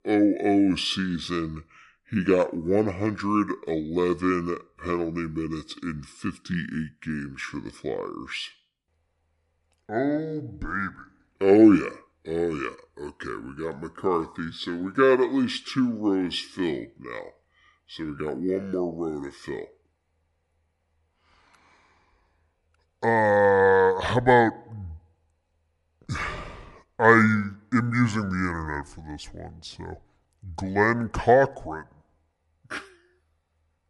season, he got 111 penalty minutes in 58 games for the Flyers. Oh, baby. Oh, yeah. Oh, yeah. Okay. We got McCarthy. So we got at least two rows filled now. So we got one more row to fill. uh How about. I am using the internet for this one. So Glenn Cochran.